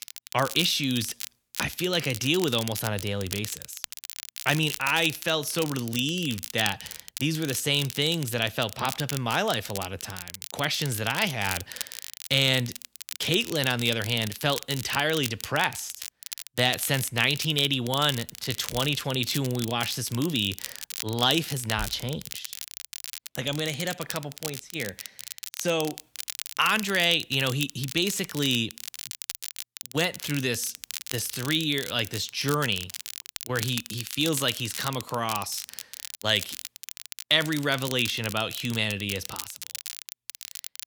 are issues. I feel like I deal with almost on a daily basis. I mean, I felt so relieved that these were the same things that I felt popped up in my life a lot of time. Questions that I had, and Caitlin, on the other hand, felt entirely depressed that since 1981 to 2022, when we watched this movie, life has not changed. Like I'm going to hit up a couple points here. So Andre, you know, he he basically went through this this three year like this journey where he he feels like he's come across like every revelation about humanity as possible